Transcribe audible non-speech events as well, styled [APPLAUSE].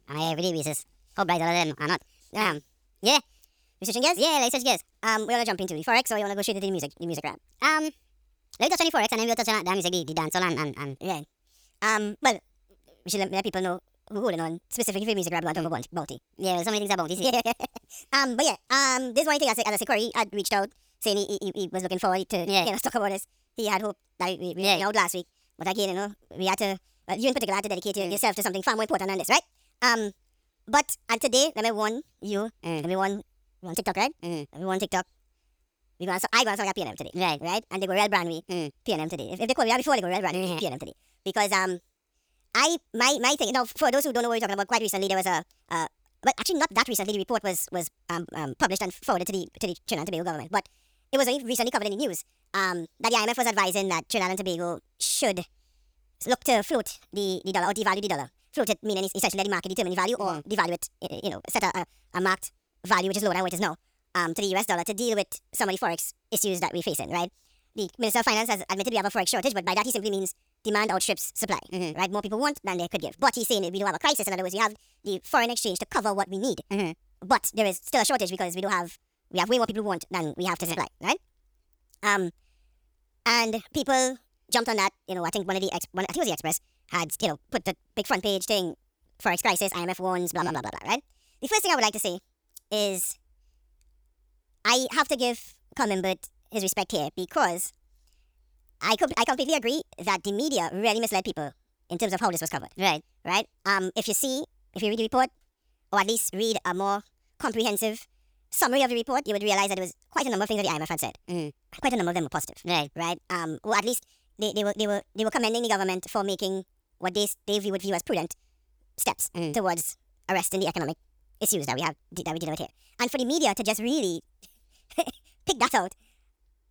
and I every day we how bright all of them are not. Um, yeah, researching guys. Yeah, research researching Um, we wanna jump into the forex, or you wanna go straight into the music, the music rap. Um. Let me touch on the forex x and then we'll touch on the music, the, the dance all and, and and Yeah. Um well We should let, let people know who holding on. Specifically for the music rap we're gonna talk about bounty Yeah, well so many things about see. yeah. [LAUGHS] um but yeah. Um this one thing as I as I said, Corey had reached out saying he he he, he was looking forward to hearing yeah. you know, us talk about this. He had hoped that we we, we yeah. out know last week. But again, you know, we had to well, you in particular I had to dedicate mm. yourself to something far more important than this, right? Um, but and today, let me one you. Let me one, on TikTok, right? Let me one TikTok. We gonna so- I'm gonna I go. I got P and M today, right? Right? And they go real we P and today. If if they call me that before, they go real brand mm. P and today, because um, I my my thing. Now, for those who don't know what we're talking about, quite recently there was a. Uh but actually not that recently the report was was um, um, published and forwarded to the to the Trinidad and Tobago government. But it was only recently covered in the news um, that the IMF was advising that Trinidad and Tobago should look to float the, the dollar or devalue the dollar. Float it meaning essentially that the market determine the value or devalue it you know, set a, a, a marked value which is lower than what it is now. Um, to the U.S. dollar to deal with some of the forex issues that we're facing, right? The Minister of Finance has admitted we have a forex shortage, but by that he simply means demand outstrips supply, mm-hmm. right? More people want than they could give. But he's saying that we don't have a crisis. In other words, we have the foreign exchange to cover what we need. Mm-hmm. But there is still a shortage because we don't have, we have way more people who want than we have to mm-hmm. supply, right? Um, and people jumped on that, you know. I think one of the ex, one, I think it was the Express, had you know put the big front page thing, forex crisis, IMF warns, blah blah blah blah blah. Right. The first thing I would like to say is I have to give Carmen But his respect here because I com- I completely agree that the media really misled people in terms of how this was covered right right Um, if you see if you read the report or at least read a more comprehensive summary of the report you would realize that there was quite a number of things that the imf had said mm. quite a number of them were positive right right well um, at least they, they were they were they were commending the government for making what they, they would view as prudent steps mm. towards Arrest in the economic issues that we have de- that we're dealing with here, and for the media to just really [LAUGHS] pick that out.